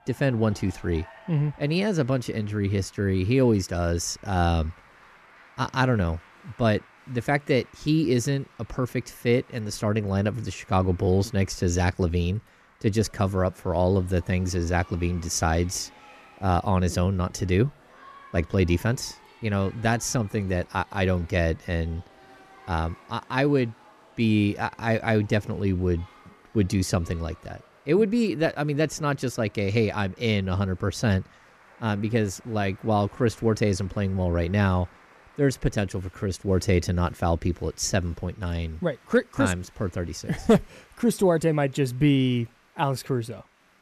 defend one, two, three. Mm-hmm. And he has a bunch of injury history. He always does. Um, I, I don't know. But the fact that he isn't a perfect fit in the starting lineup of the Chicago Bulls next to Zach Levine to just cover up for all of the things that Zach Levine decides uh, on his own not to do, like play defense, you know, that's something that I, I don't get. And um, I, I would be I, I definitely would would do something like that. It would be that I mean that's not just like a hey, I'm in hundred uh, percent. because like while Chris Duarte isn't playing well right now, there's potential for Chris Duarte to not foul people at seven point nine right. times per thirty six. Chris Duarte might just be Alex Caruso,